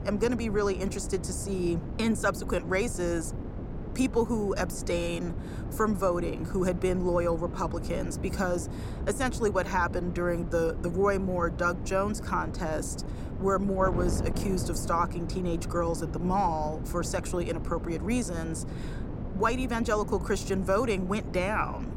am going to be really interested to see in subsequent races. People who abstain from voting, who had been loyal Republicans, because essentially what happened during the the Roy Moore Doug Jones contest, where Moore was accused of stalking teenage girls at the mall for sexually inappropriate reasons, white evangelical Christian voting went down.